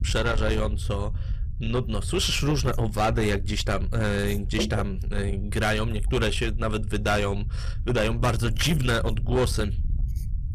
przerażająco nudno słyszysz różne owady jak gdzieś tam e, gdzieś tam e, grają niektóre się nawet wydają wydają bardzo dziwne odgłosy